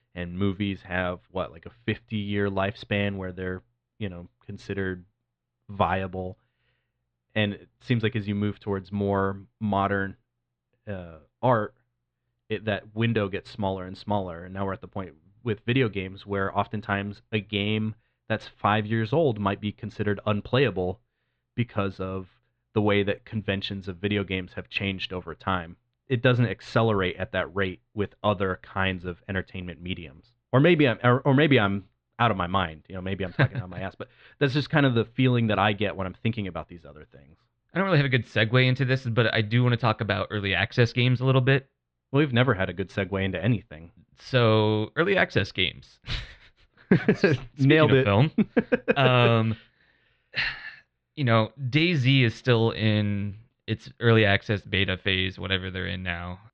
and movies have what like a 50 year lifespan where they're you know considered viable and it seems like as you move towards more modern uh, art it, that window gets smaller and smaller and now we're at the point with video games where oftentimes a game that's five years old might be considered unplayable because of the way that conventions of video games have changed over time it doesn't accelerate at that rate with other kinds of entertainment mediums, or maybe I'm, or, or maybe I'm out of my mind. You know, maybe I'm talking out my ass, but that's just kind of the feeling that I get when I'm thinking about these other things. I don't really have a good segue into this, but I do want to talk about early access games a little bit. Well, we've never had a good segue into anything. So, early access games nailed it. Film, um, you know, DayZ is still in. It's early access beta phase, whatever they're in now.